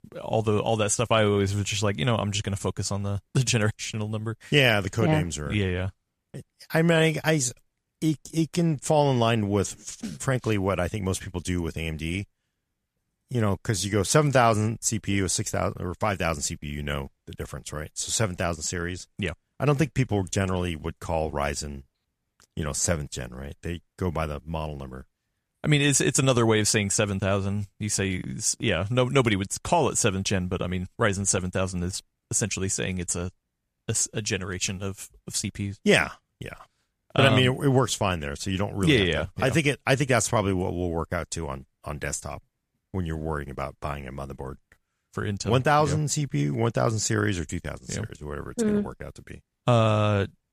all the all that stuff. I always was just like, you know, I'm just going to focus on the, the generational number. Yeah, the codenames yeah. are. Yeah, yeah. I mean I, I, it it can fall in line with frankly what I think most people do with AMD you know cuz you go 7000 CPU 6, 000, or 6000 or 5000 CPU you know the difference right so 7000 series yeah I don't think people generally would call Ryzen you know 7th gen right they go by the model number I mean it's it's another way of saying 7000 you say yeah no nobody would call it 7th gen but I mean Ryzen 7000 is essentially saying it's a, a, a generation of of CPUs yeah yeah. But um, I mean it, it works fine there so you don't really yeah, have yeah, I yeah. think it I think that's probably what will work out too on on desktop when you're worrying about buying a motherboard for Intel 1000 yeah. CPU 1000 series or 2000 yeah. series or whatever it's mm. going to work out to be. Uh